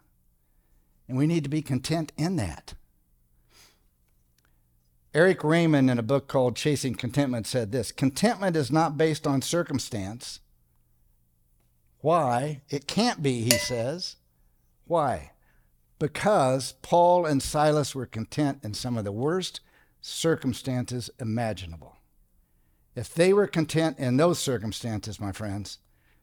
And we need to be content in that. Eric Raymond, in a book called Chasing Contentment, said this Contentment is not based on circumstance. Why? It can't be, he says. Why? Because Paul and Silas were content in some of the worst circumstances imaginable. If they were content in those circumstances, my friends,